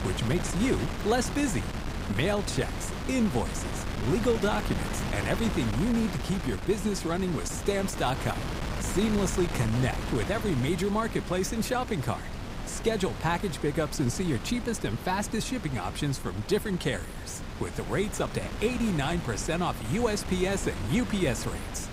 which makes you less busy. Mail checks, invoices, legal documents, and everything you need to keep your business running with Stamps.com. Seamlessly connect with every major marketplace and shopping cart. Schedule package pickups and see your cheapest and fastest shipping options from different carriers. With rates up to 89% off USPS and UPS rates.